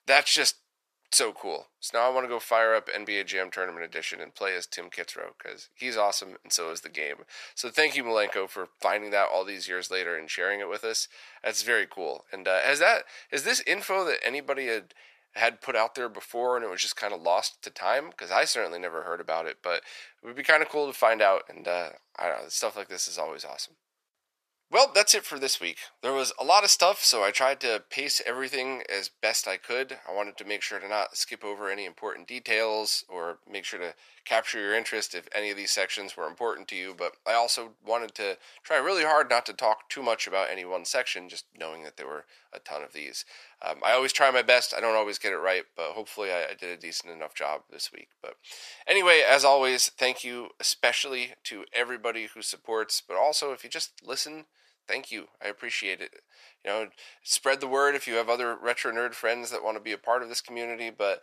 that's just so cool so now i want to go fire up nba jam tournament edition and play as tim Kitzrow because he's awesome and so is the game so thank you milenko for finding that all these years later and sharing it with us that's very cool and uh has that is this info that anybody had had put out there before and it was just kind of lost to time because i certainly never heard about it but it would be kind of cool to find out and uh, i don't know stuff like this is always awesome well, that's it for this week. There was a lot of stuff, so I tried to pace everything as best I could. I wanted to make sure to not skip over any important details or make sure to capture your interest if any of these sections were important to you. But I also wanted to try really hard not to talk too much about any one section, just knowing that there were a ton of these. Um, I always try my best. I don't always get it right, but hopefully I, I did a decent enough job this week. But anyway, as always, thank you especially to everybody who supports, but also if you just listen. Thank you. I appreciate it. You know, spread the word if you have other retro nerd friends that want to be a part of this community. But